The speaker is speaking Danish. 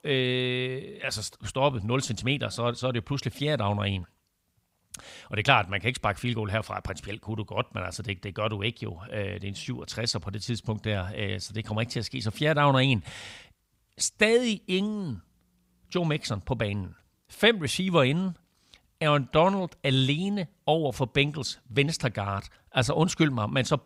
øh, altså stoppet 0 cm, så, er det, så er det jo pludselig fjerde 1. og en. Og det er klart, at man kan ikke sparke filgål herfra. Principielt kunne du godt, men altså det, det gør du ikke jo. Øh, det er en 67 på det tidspunkt der, øh, så det kommer ikke til at ske. Så fjerde 1. en. Stadig ingen Joe Mixon på banen. Fem receiver inden, er Donald alene over for Bengals venstre guard. Altså undskyld mig, men så